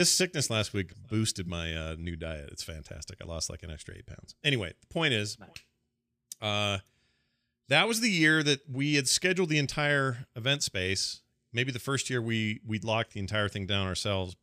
sickness last week boosted my uh, new diet. It's fantastic. I lost like an extra eight pounds. Anyway, the point is uh that was the year that we had scheduled the entire event space. Maybe the first year we we'd locked the entire thing down ourselves,